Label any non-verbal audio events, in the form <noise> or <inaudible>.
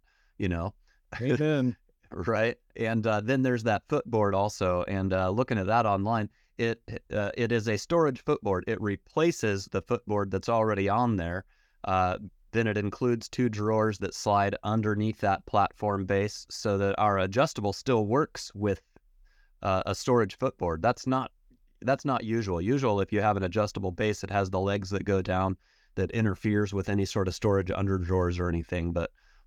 you know Amen. <laughs> right and uh, then there's that footboard also and uh looking at that online it uh, it is a storage footboard it replaces the footboard that's already on there uh then it includes two drawers that slide underneath that platform base, so that our adjustable still works with uh, a storage footboard. That's not that's not usual. Usual if you have an adjustable base, it has the legs that go down that interferes with any sort of storage under drawers or anything. But